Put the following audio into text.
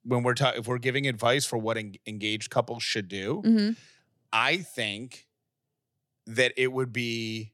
when we're talking if we're giving advice for what an en- engaged couples should do, mm-hmm. I think that it would be